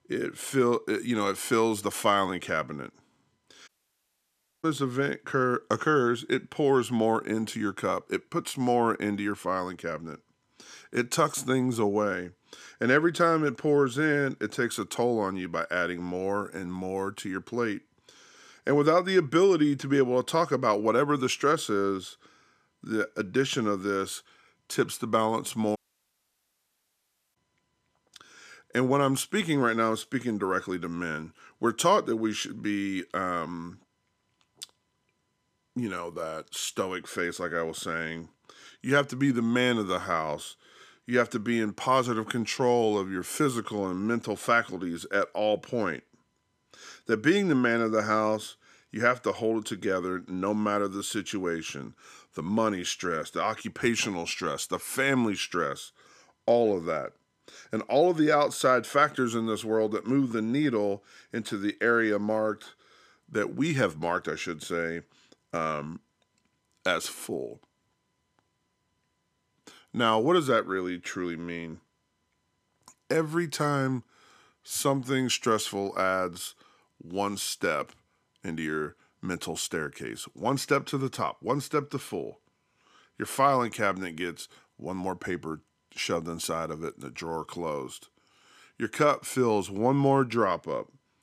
it fill it, you know it fills the filing cabinet time this event cur- occurs it pours more into your cup it puts more into your filing cabinet it tucks things away and every time it pours in it takes a toll on you by adding more and more to your plate and without the ability to be able to talk about whatever the stress is the addition of this tips the balance more And when I'm speaking right now, I'm speaking directly to men. We're taught that we should be, um, you know, that stoic face. Like I was saying, you have to be the man of the house. You have to be in positive control of your physical and mental faculties at all point. That being the man of the house, you have to hold it together no matter the situation the money stress the occupational stress the family stress all of that and all of the outside factors in this world that move the needle into the area marked that we have marked i should say um, as full now what does that really truly mean every time something stressful adds one step into your Mental staircase. One step to the top, one step to full. Your filing cabinet gets one more paper shoved inside of it and the drawer closed. Your cup fills one more drop-up.